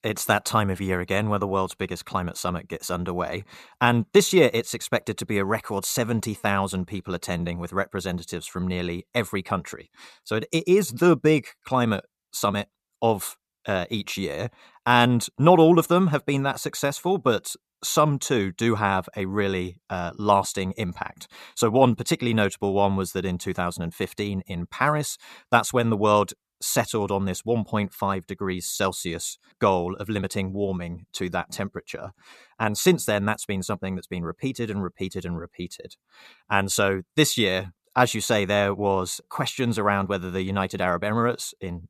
it's that time of year again where the world's biggest climate summit gets underway. And this year, it's expected to be a record 70,000 people attending, with representatives from nearly every country. So it, it is the big climate summit of uh, each year. And not all of them have been that successful, but some too do have a really uh, lasting impact so one particularly notable one was that in 2015 in paris that's when the world settled on this 1.5 degrees celsius goal of limiting warming to that temperature and since then that's been something that's been repeated and repeated and repeated and so this year as you say there was questions around whether the united arab emirates in